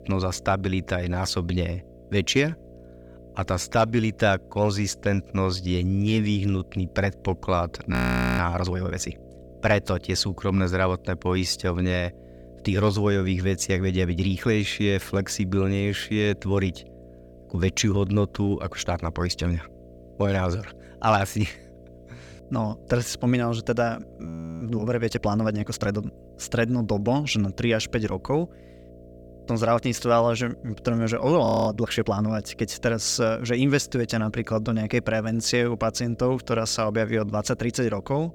a stabilita je násobne väčšie a tá stabilita, konzistentnosť je nevyhnutný predpoklad na rozvojové veci. Preto tie súkromné zdravotné poisťovne v tých rozvojových veciach vedia byť rýchlejšie, flexibilnejšie, tvoriť väčšiu hodnotu ako štátna poisťovňa. Môj názor. Ale asi. No, teraz si spomínal, že teda v dôvere viete plánovať nejakú strednú dobu, že na 3 až 5 rokov v tom zdravotníctve, ale potrebujeme, že môže oveľa dlhšie plánovať, keď teraz že investujete napríklad do nejakej prevencie u pacientov, ktorá sa objaví o 20-30 rokov,